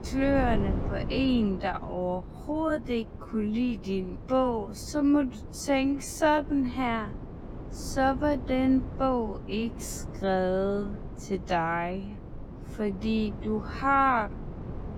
kløerne på en, der overhovedet ikke kunne lide din bog, så må du tænke sådan her, så var den bog ikke skrevet til dig, fordi du har